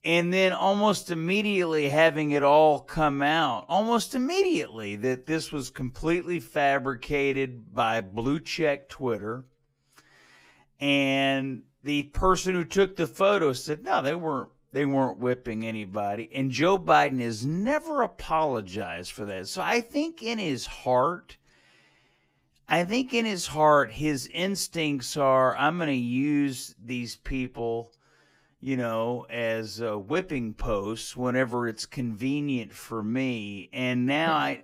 and then almost immediately having it all come out almost immediately that this was completely fabricated by blue check twitter and the person who took the photo said no they weren't they weren't whipping anybody and joe biden has never apologized for that so i think in his heart i think in his heart his instincts are i'm going to use these people you know, as a whipping post whenever it's convenient for me. And now,